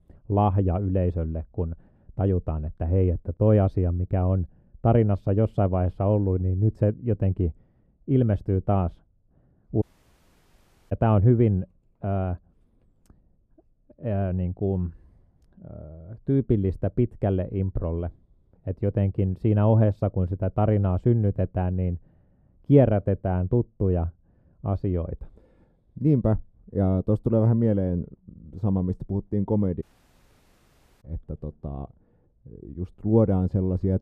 lahja yleisölle, kun tajutaan, että hei, että toi asia, mikä on tarinassa jossain vaiheessa ollut, niin nyt se jotenkin ilmestyy taas uudella Ja tämä on hyvin ää, ää, niin kuin, ää, tyypillistä pitkälle improlle, että jotenkin siinä ohessa, kun sitä tarinaa synnytetään, niin kierrätetään tuttuja asioita. Niinpä, ja tuossa tulee vähän mieleen sama, mistä puhuttiin komediajaksossa, että tota, just luodaan sellaisia